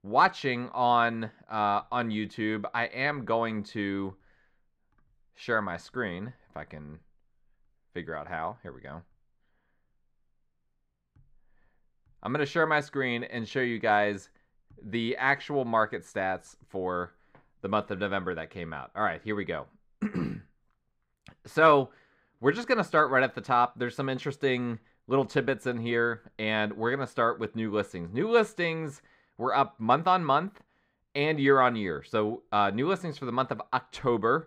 watching on uh, on YouTube, I am going to share my screen if I can figure out how. Here we go. I'm gonna share my screen and show you guys the actual market stats for the month of November that came out. All right, here we go. so, we're just gonna start right at the top. There's some interesting little tidbits in here, and we're gonna start with new listings. New listings were up month on month and year on year. So, uh, new listings for the month of October,